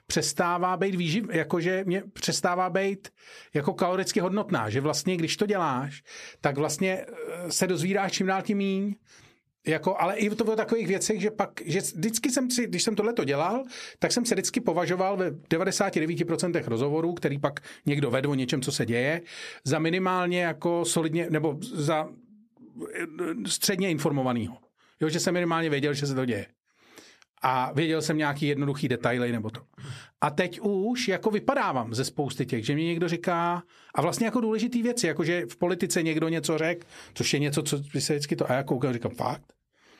přestává být výživ, jako přestává být jako kaloricky hodnotná, že vlastně, když to děláš, tak vlastně se dozvíráš čím dál tím míň. Jako, ale i to bylo takových věcech, že pak, že jsem si, když jsem tohle dělal, tak jsem se vždycky považoval ve 99% rozhovorů, který pak někdo vedl o něčem, co se děje, za minimálně jako solidně, nebo za středně informovanýho. Jo, že jsem minimálně věděl, že se to děje. A věděl jsem nějaký jednoduchý detaily nebo to. A teď už jako vypadávám ze spousty těch, že mi někdo říká, a vlastně jako důležitý věc, jako že v politice někdo něco řekl, což je něco, co by se vždycky to a já koukám, říkám, fakt.